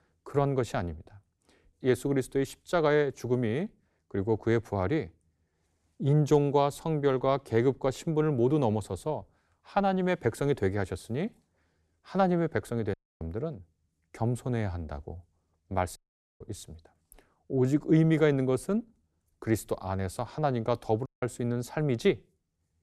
그런 것이 아닙니다. 예수 그리스도의 십자가의 죽음이 그리고 그의 부활이 인종과 성별과 계급과 신분을 모두 넘어서서 하나님의 백성이 되게 하셨으니 하나님의 백성이 된 사람들은 겸손해야 한다고 말씀해 있습니다. 오직 의미가 있는 것은 그리스도 안에서 하나님과 더불어 살수 있는 삶이지